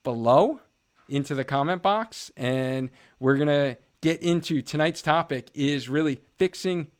Below into the comment box, and we're gonna get into tonight's topic is really fixing